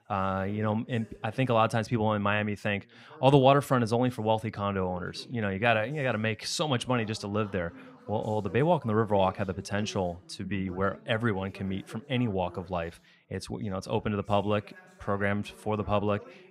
you know and i think a lot of times people in miami think all oh, the waterfront is only for wealthy condo owners you know you got to you got to make so much money just to live there well, well the baywalk and the riverwalk have the potential to be where everyone can meet from any walk of life it's you know it's open to the public programmed for the public